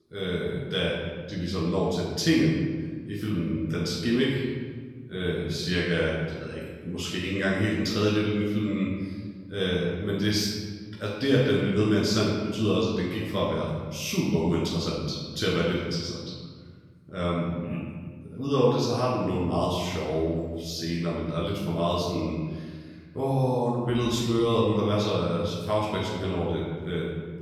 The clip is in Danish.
uh, da de ligesom når til tingen i filmen. Den gimmick, uh, cirka, det ved jeg ikke, måske ikke engang helt en tredjedel ind i filmen. Uh, men det at, det, at den blev noget mere interessant, betyder også, at den gik fra at være super uinteressant, til at være lidt interessant. Um, mm. Udover det, så har den nogle meget sjove scener, men der er lidt for meget sådan... Åh, oh, nu er billedet sløret, og nu er der masser af fagspektrum henover det,